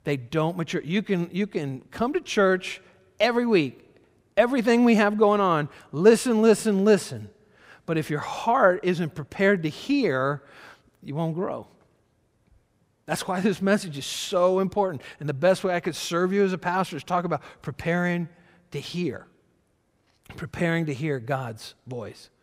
They don't mature. You can you can come to church every week, everything we have going on, listen, listen, listen but if your heart isn't prepared to hear you won't grow that's why this message is so important and the best way i could serve you as a pastor is talk about preparing to hear preparing to hear god's voice